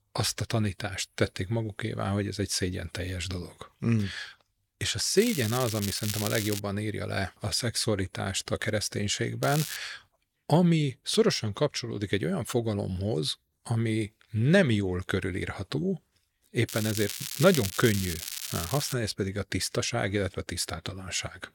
azt a tanítást tették magukévá, hogy ez egy szégyen teljes dolog. Mm. És a szégyen az, ami szerintem a legjobban írja le a szexualitást a kereszténységben, ami szorosan kapcsolódik egy olyan fogalomhoz, ami nem jól körülírható, éppen ezért nagyon könnyű, ha, Haszni ez pedig a tisztaság, illetve a tisztátalanság.